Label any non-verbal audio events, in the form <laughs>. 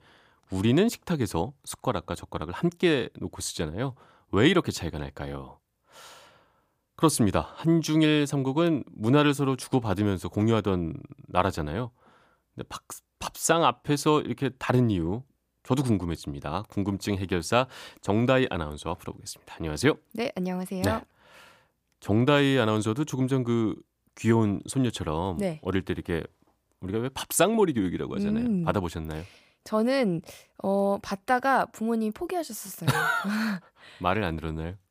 우리는 식탁에서 숟가락과 젓가락을 함께 놓고 쓰잖아요. 왜 이렇게 차이가 날까요? 그렇습니다. 한중일 삼국은 문화를 서로 주고받으면서 공유하던 나라잖아요. 밥상 앞에서 이렇게 다른 이유 저도 궁금해집니다. 궁금증 해결사 정다희 아나운서와 풀어보겠습니다 안녕하세요. 네, 안녕하세요. 네. 정다희 아나운서도 조금 전그 귀여운 손녀처럼 네. 어릴 때 이렇게 우리가 왜 밥상머리 교육이라고 하잖아요. 음. 받아보셨나요? 저는 봤다가 어, 부모님이 포기하셨었어요. <laughs> 말을 안 들었나요?